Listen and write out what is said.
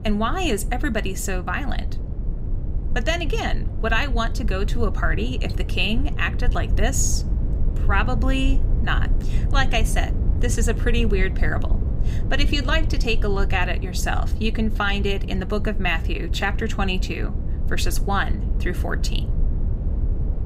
And why is everybody so violent? But then again, would I want to go to a party if the king acted like this? Probably not. Like I said, this is a pretty weird parable. But if you'd like to take a look at it yourself, you can find it in the book of Matthew, chapter 22, verses 1 through 14.